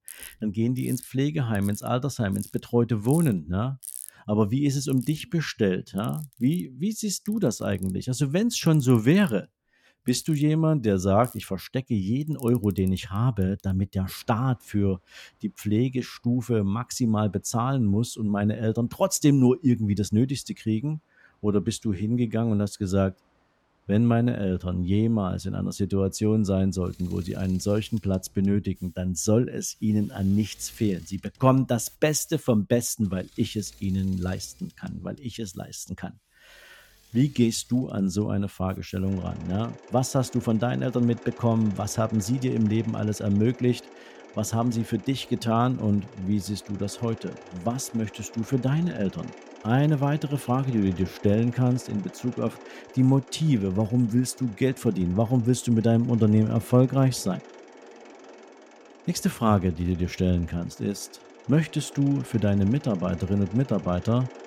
Dann gehen die ins Pflegeheim, ins Altersheim, ins betreute Wohnen. Ja? Aber wie ist es um dich bestellt? Ja? Wie, wie siehst du das eigentlich? Also, wenn es schon so wäre, bist du jemand, der sagt, ich verstecke jeden Euro, den ich habe, damit der Staat für die Pflegestufe maximal bezahlen muss und meine Eltern trotzdem nur irgendwie das Nötigste kriegen? Oder bist du hingegangen und hast gesagt, wenn meine Eltern jemals in einer Situation sein sollten, wo sie einen solchen Platz benötigen, dann soll es ihnen an nichts fehlen. Sie bekommen das Beste vom Besten, weil ich es ihnen leisten kann, weil ich es leisten kann. Wie gehst du an so eine Fragestellung ran? Ja, was hast du von deinen Eltern mitbekommen? Was haben sie dir im Leben alles ermöglicht? Was haben sie für dich getan? Und wie siehst du das heute? Was möchtest du für deine Eltern? Eine weitere Frage, die du dir stellen kannst, in Bezug auf die Motive, warum willst du Geld verdienen? Warum willst du mit deinem Unternehmen erfolgreich sein? Nächste Frage, die du dir stellen kannst, ist: Möchtest du für deine Mitarbeiterinnen und Mitarbeiter